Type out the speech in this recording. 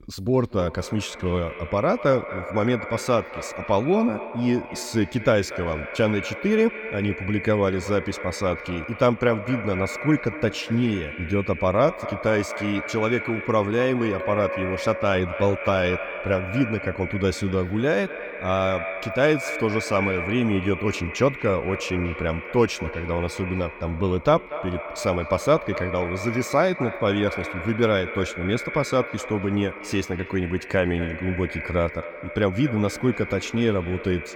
с борта космического аппарата, в момент посадки с Аполлона и с китайского Чанэ 4 они публиковали запись посадки, и там прям видно, насколько точнее идет аппарат. Китайский человекоуправляемый аппарат его шатает, болтает. Прям видно, как он туда-сюда гуляет. А китаец в то же самое время идет очень четко, очень прям точно, когда он особенно там был этап перед самой посадкой, когда он зависает над поверхностью, выбирает точно место посадки, чтобы не сесть на какой-нибудь камень или глубокий кратер. И прям видно, насколько точнее работает